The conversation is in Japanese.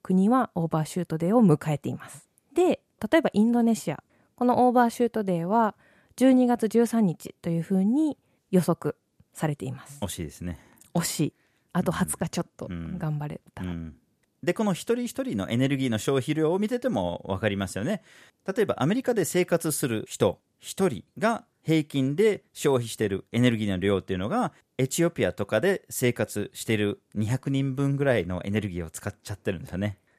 国はオーバーシュートデーを迎えています。で例えばインドネシアこのオーバーシュートデーは12月13日というふうに予測されています。惜惜ししいいですね惜しいあとと日ちょっと頑張れたらでこの一人一人のエネルギーの消費量を見ててもわかりますよね例えばアメリカで生活する人一人が平均で消費しているエネルギーの量っていうのがエチオピアとかで生活している200人分ぐらいのエネルギーを使っちゃってるんですよね